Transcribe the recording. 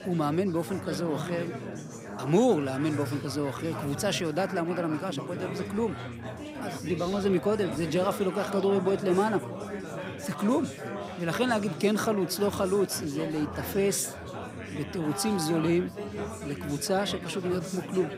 הוא מאמן באופן כזה או אחר. אמור לאמן באופן כזה או אחר, קבוצה שיודעת לעמוד על המקרא, שהפועט לביא זה כלום. אז דיברנו על זה מקודם, זה ג'רפי לוקח כדור ובועט למעלה. זה כלום. ולכן להגיד כן חלוץ, לא חלוץ, זה להיתפס בתירוצים זולים לקבוצה שפשוט נראית כמו כלום.